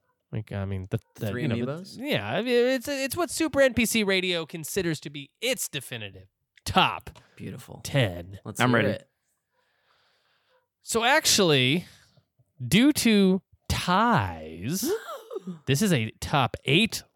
like, I mean, the, the three of those? Yeah, it's, it's what Super NPC Radio considers to be its definitive top beautiful 10. Let's I'm ready. So actually, due to ties, this is a top eight